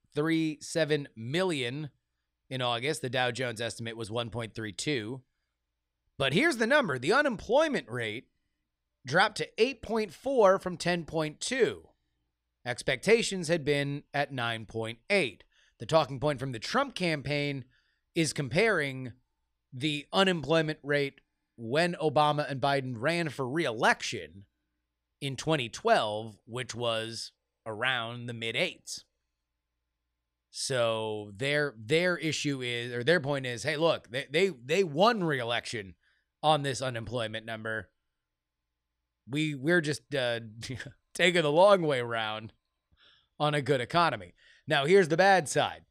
seven million. In August the Dow Jones estimate was 1.32 but here's the number the unemployment rate dropped to 8.4 from 10.2 expectations had been at 9.8 the talking point from the Trump campaign is comparing the unemployment rate when Obama and Biden ran for re-election in 2012 which was around the mid-8s so their their issue is, or their point is, hey, look, they they, they won reelection on this unemployment number. We we're just uh, taking the long way around on a good economy. Now here's the bad side.